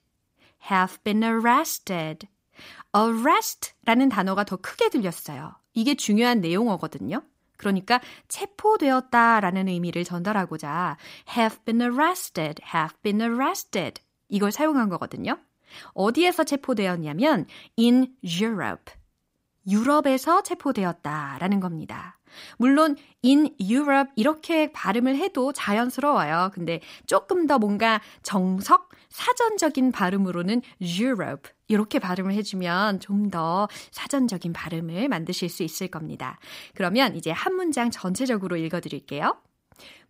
have been arrested. arrest 라는 단어가 더 크게 들렸어요. 이게 중요한 내용어거든요. 그러니까 체포되었다 라는 의미를 전달하고자 have been arrested, have been arrested 이걸 사용한 거거든요. 어디에서 체포되었냐면 in Europe. 유럽에서 체포되었다 라는 겁니다. 물론 in Europe 이렇게 발음을 해도 자연스러워요. 근데 조금 더 뭔가 정석? 사전적인 발음으로는 Europe. 이렇게 발음을 해주면 좀더 사전적인 발음을 만드실 수 있을 겁니다. 그러면 이제 한 문장 전체적으로 읽어 드릴게요.